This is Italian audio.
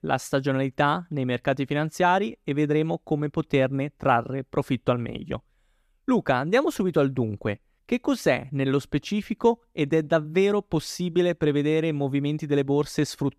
la stagionalità nei mercati finanziari e vedremo come poterne trarre profitto al meglio. Luca, andiamo subito al dunque. Che cos'è nello specifico ed è davvero possibile prevedere movimenti delle borse